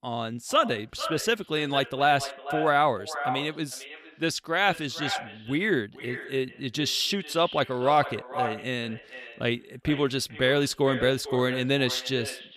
on Sunday, specifically in like the last four hours. I mean it was this graph is just weird. It, it it just shoots up like a rocket and like people are just barely scoring, barely scoring, and then it's just